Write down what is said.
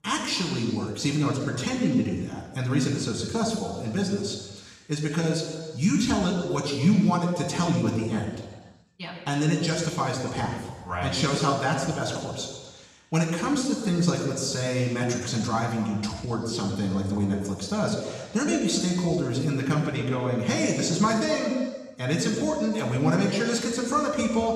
actually works, even though it's pretending to do that, and the reason it's so successful in business is because you tell it what you want it to tell you at the end. Yeah. And then it justifies the path right. and shows how that's the best course. When it comes to things like, let's say, metrics and driving you towards something like the way Netflix does, there may be stakeholders in the company going, hey, this is my thing and it's important and we want to make sure this gets in front of people